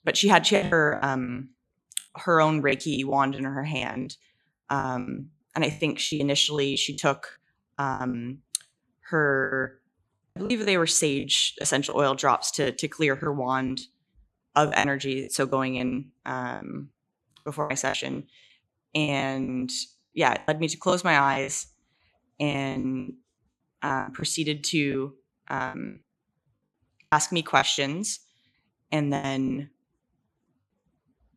but she had she had her um her own Reiki wand in her hand, um, and I think she initially she took um, her—I believe they were sage essential oil drops—to to clear her wand of energy. So going in um, before my session, and yeah, it led me to close my eyes and um, proceeded to um, ask me questions, and then